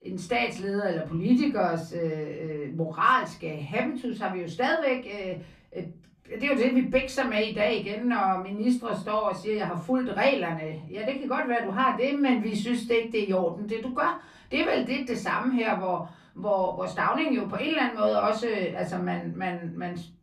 en statsleder eller politikers øh, moralske habitus har vi jo stadigvæk... Øh, det er jo det, vi bækser med i dag igen, når ministre står og siger, at jeg har fulgt reglerne. Ja, det kan godt være, at du har det, men vi synes, det ikke er i orden, det du gør. Det er vel det, det samme her, hvor, hvor, hvor stavningen jo på en eller anden måde også, altså man, man, man